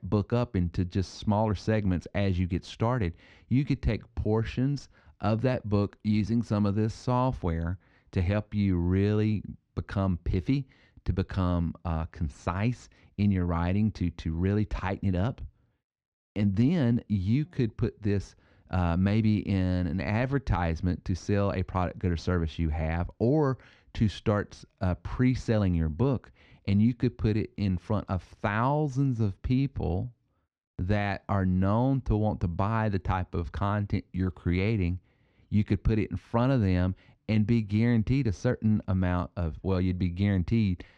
book up into just smaller segments as you get started. You could take portions of that book using some of this software to help you really become pithy, to become uh, concise in your writing, to to really tighten it up. And then you could put this uh, maybe in an advertisement to sell a product, good or service you have, or to start uh, pre selling your book. And you could put it in front of thousands of people that are known to want to buy the type of content you're creating. You could put it in front of them and be guaranteed a certain amount of, well, you'd be guaranteed